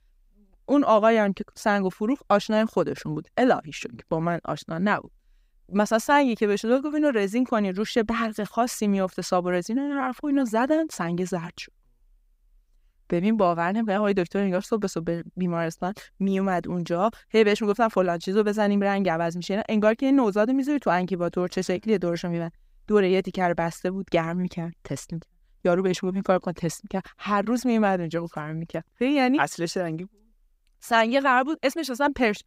اون آقایی که سنگ و فروخ آشنای خودشون بود الهی شد که با من آشنا نبود مثلا سنگی که بشه دور گفت اینو رزین کنی روش برق خاصی میفته و رزین این رفع اینو زدن سنگ زرد شد ببین باور نمیکنه های دکتر انگار صبح صبح به بیمارستان میومد اونجا هی بهش میگفتن فلان چیزو بزنیم رنگ عوض میشه انگار که این نوزادو میذاری تو انکیباتور چه شکلی دورش میبند دوره یه تیکر بسته بود گرم میکرد تست میکرد یارو بهش میگفت این کارو کن تست میکرد هر روز می اومد اونجا و کار میکرد یعنی اصلش رنگی بود. سنگه قرار بود اسمش اصلا اسم